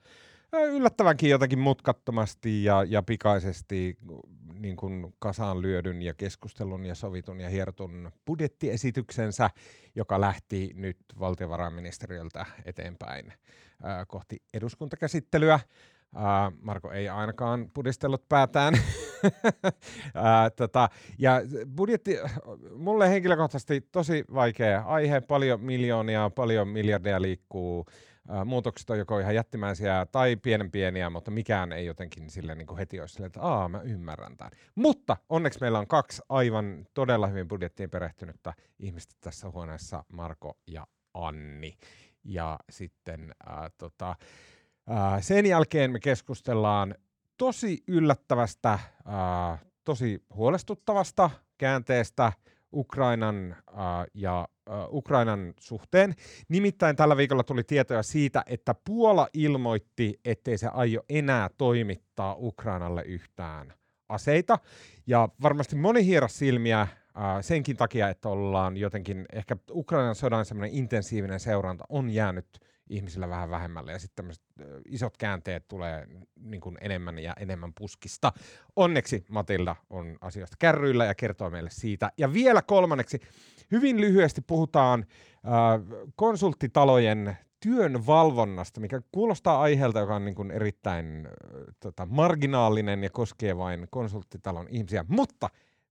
Yllättävänkin jotakin mutkattomasti ja, ja pikaisesti niin kuin kasaan lyödyn ja keskustelun ja sovitun ja hierotun budjettiesityksensä, joka lähti nyt valtiovarainministeriöltä eteenpäin kohti eduskuntakäsittelyä. Marko ei ainakaan pudistellut päätään. <tot-> tämän> <t-> tämän> ja budjetti, mulle henkilökohtaisesti tosi vaikea aihe. Paljon miljoonia, paljon miljardeja liikkuu. Muutokset on joko ihan jättimäisiä tai pienen mutta mikään ei jotenkin silleen niin kuin heti ole silleen, että Aa, mä ymmärrän tämän. Mutta onneksi meillä on kaksi aivan todella hyvin budjettiin perehtynyttä ihmistä tässä huoneessa, Marko ja Anni. Ja sitten ää, tota, ää, sen jälkeen me keskustellaan tosi yllättävästä, ää, tosi huolestuttavasta käänteestä. Ukrainan äh, ja äh, Ukrainan suhteen. Nimittäin tällä viikolla tuli tietoja siitä, että Puola ilmoitti, ettei se aio enää toimittaa Ukrainalle yhtään aseita. Ja varmasti moni hierosi silmiä äh, senkin takia, että ollaan jotenkin ehkä Ukrainan sodan intensiivinen seuranta on jäänyt ihmisillä vähän vähemmälle ja sitten tämmöiset isot käänteet tulee niin kuin enemmän ja enemmän puskista. Onneksi Matilda on asiasta kärryillä ja kertoo meille siitä. Ja vielä kolmanneksi, hyvin lyhyesti puhutaan äh, konsulttitalojen työnvalvonnasta, mikä kuulostaa aiheelta, joka on niin kuin erittäin äh, tota, marginaalinen ja koskee vain konsulttitalon ihmisiä, mutta